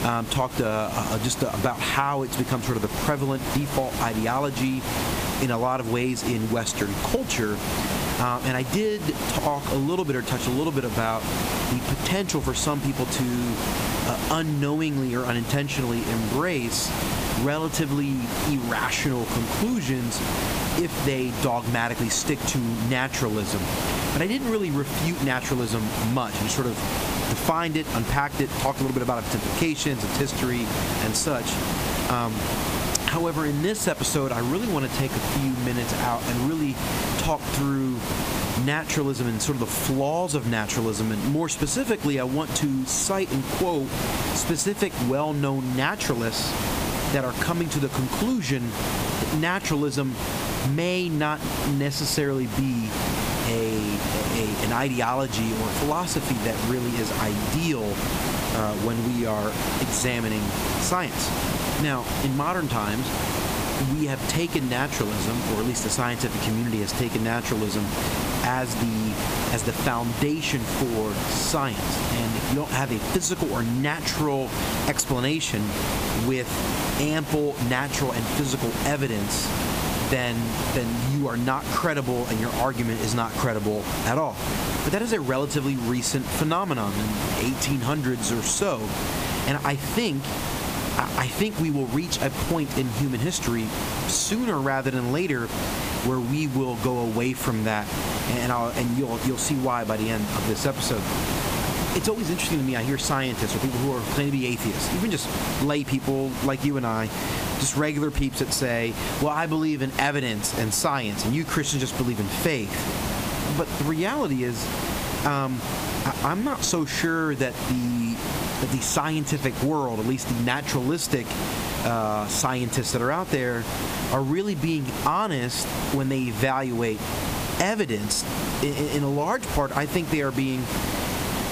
Um, talked uh, uh, just uh, about how it's become sort of the prevalent default ideology in a lot of ways in Western culture. Um, and I did talk a little bit or touch a little bit about the potential for some people to uh, unknowingly or unintentionally embrace relatively irrational conclusions if they dogmatically stick to naturalism. But I didn't really refute naturalism much. I just sort of Defined it, unpacked it, talked a little bit about its implications, its history, and such. Um, however, in this episode, I really want to take a few minutes out and really talk through naturalism and sort of the flaws of naturalism. And more specifically, I want to cite and quote specific well known naturalists that are coming to the conclusion that naturalism may not necessarily be. A, a an ideology or philosophy that really is ideal uh, when we are examining science now in modern times we have taken naturalism or at least the scientific community has taken naturalism as the as the foundation for science and if you don't have a physical or natural explanation with ample natural and physical evidence then then you are not credible and your argument is not credible at all but that is a relatively recent phenomenon in 1800s or so and i think i think we will reach a point in human history sooner rather than later where we will go away from that and I'll, and you'll you'll see why by the end of this episode it's always interesting to me i hear scientists or people who are claiming to be atheists even just lay people like you and i just regular peeps that say, "Well, I believe in evidence and science, and you Christians just believe in faith." But the reality is, um, I'm not so sure that the that the scientific world, at least the naturalistic uh, scientists that are out there, are really being honest when they evaluate evidence. In, in a large part, I think they are being